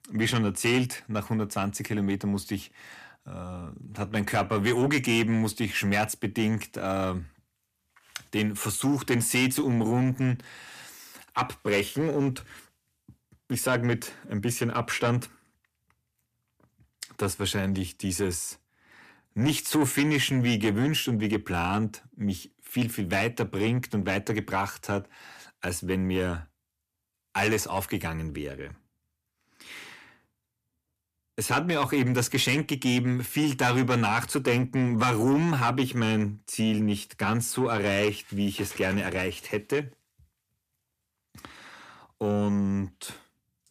wie schon erzählt, nach 120 Kilometern musste ich, äh, hat mein Körper WO gegeben, musste ich schmerzbedingt äh, den Versuch, den See zu umrunden, abbrechen. Und ich sage mit ein bisschen Abstand, dass wahrscheinlich dieses Nicht so finischen wie gewünscht und wie geplant mich viel, viel weiter bringt und weitergebracht hat, als wenn mir alles aufgegangen wäre. Es hat mir auch eben das Geschenk gegeben, viel darüber nachzudenken, warum habe ich mein Ziel nicht ganz so erreicht, wie ich es gerne erreicht hätte. Und